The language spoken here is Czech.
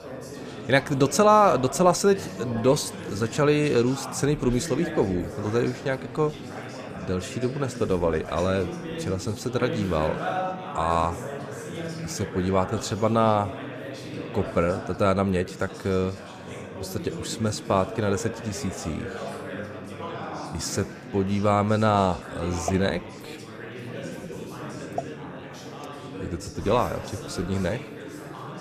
jinak docela, docela se teď dost začaly růst ceny průmyslových kovů. My to tady už nějak jako delší dobu nesledovali, ale čela jsem se teda díval. A když se podíváte třeba na Koper, to na měď, tak v podstatě už jsme zpátky na deseti tisících. Když se podíváme na Zinek, Víte, co to dělá jo, v těch posledních dnech?